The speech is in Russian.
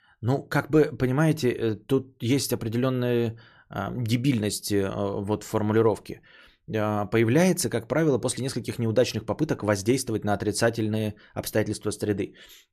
Ну, как бы, понимаете, тут есть определенные дебильность вот формулировки появляется, как правило, после нескольких неудачных попыток воздействовать на отрицательные обстоятельства среды.